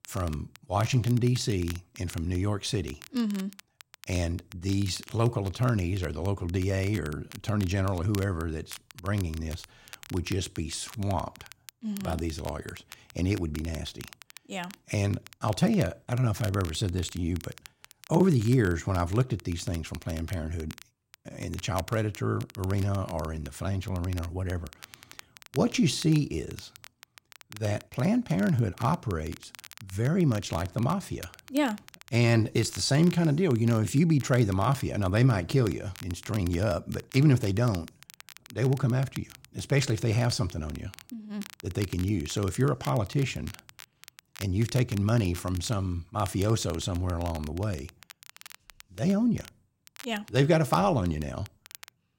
from Washington, D.C. and from New York City. Mm-hmm. And these local attorneys or the local DA or attorney general or whoever that's bringing this would just be swamped mm-hmm. by these lawyers and it would be nasty. Yeah. And I'll tell you, I don't know if I've ever said this to you, but over the years when I've looked at these things from Planned Parenthood in the child predator arena or in the financial arena or whatever. What you see is that Planned Parenthood operates very much like the mafia. Yeah. And it's the same kind of deal. You know, if you betray the mafia, now they might kill you and string you up, but even if they don't, they will come after you, especially if they have something on you mm-hmm. that they can use. So if you're a politician and you've taken money from some mafioso somewhere along the way, they own you. Yeah. They've got a file on you now.